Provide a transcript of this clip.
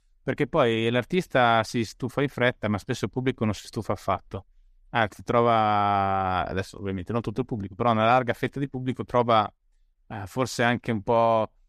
Perché poi l'artista si stufa in fretta, ma spesso il pubblico non si stufa affatto, anzi ah, trova adesso, ovviamente non tutto il pubblico, però una larga fetta di pubblico trova eh, forse anche un po',